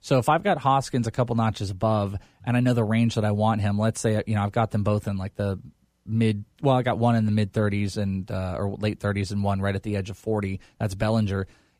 so if i've got hoskins a couple notches above and i know the range that i want him let's say you know i've got them both in like the mid well I got one in the mid thirties and uh or late thirties and one right at the edge of forty. That's Bellinger.